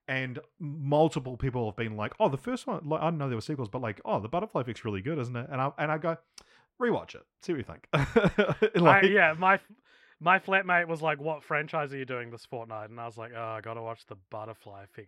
and multiple people have been like oh the first one like I didn't know there were sequels, but like oh the Butterfly Effect's really good, isn't it? And I and I go rewatch it, see what you think. like, uh, yeah, my. My flatmate was like, "What franchise are you doing this fortnight?" And I was like, "Oh, I got to watch the Butterfly